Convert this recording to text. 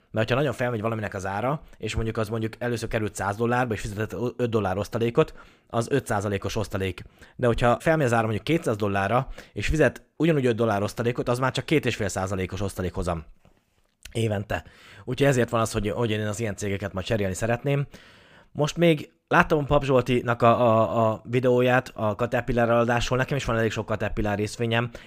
Mert ha nagyon felmegy valaminek az ára, és mondjuk az mondjuk először került 100 dollárba, és fizetett 5 dollár osztalékot, az 5%-os osztalék. De hogyha felmegy az ára mondjuk 200 dollára, és fizet ugyanúgy 5 dollár osztalékot, az már csak 2,5%-os osztalék hozam évente. Úgyhogy ezért van az, hogy, hogy, én az ilyen cégeket majd cserélni szeretném. Most még láttam a nak a, a, a, videóját a Caterpillar eladásról, nekem is van elég sok Caterpillar részvényem,